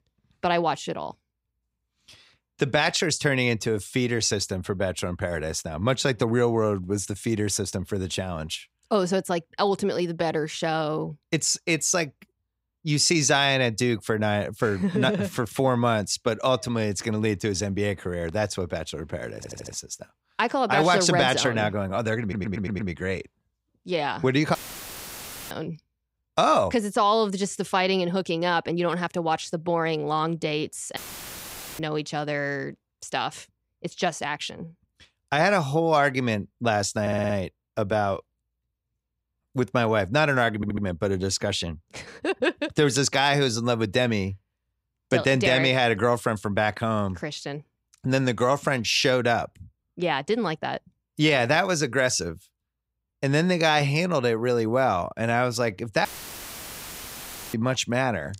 but i watched it all the bachelor is turning into a feeder system for bachelor in paradise now much like the real world was the feeder system for the challenge oh so it's like ultimately the better show it's it's like you see zion at duke for nine for not, for four months but ultimately it's going to lead to his nba career that's what bachelor in paradise is now I call it. Bachelor I watch The Bachelor Zone. now, going, "Oh, they're going to be great." Yeah. What do you call Zone. Oh, because it's all of the, just the fighting and hooking up, and you don't have to watch the boring long dates and know each other stuff. It's just action. I had a whole argument last night about with my wife. Not an argument, but a discussion. there was this guy who was in love with Demi, but De- then Derek. Demi had a girlfriend from back home, Christian, and then the girlfriend showed up. Yeah, didn't like that yeah that was aggressive and then the guy handled it really well and i was like if that be much madder